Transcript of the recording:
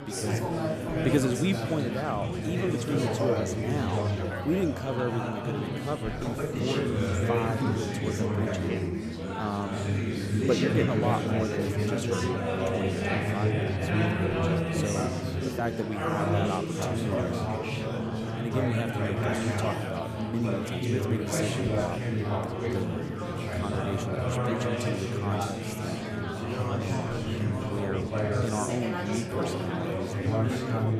because mm-hmm. because as we've pointed out even between the two of us now, we didn't cover everything that could have been covered in forty-five minutes worth of preaching, um, but you're getting a lot more than if you just heard twenty or twenty-five minutes worth of mm-hmm, preaching. Mm-hmm. So the fact that we have that opportunity, um, and again, we have to make, as we've talked about many, many times, we have to make a decision about the the, the congregation that we're preaching to, the context, and and and and where, in our own unique personalities, that